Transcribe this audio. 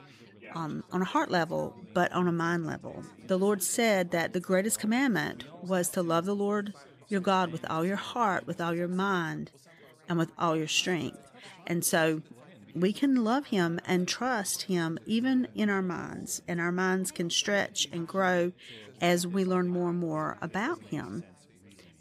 um, on a heart level, but on a mind level. The Lord said that the greatest commandment was to love the Lord your God with all your heart, with all your mind, and with all your strength. And so we can love Him and trust Him even in our minds, and our minds can stretch and grow as we learn more and more about Him